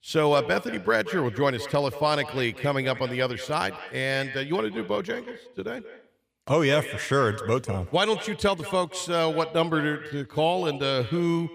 So, uh, Bethany Bradshaw will join us telephonically coming up on the other side. And uh, you want to do Bojangles today? Oh, yeah, for sure. It's bow Time. Why don't you tell the folks uh, what number to, to call and uh, who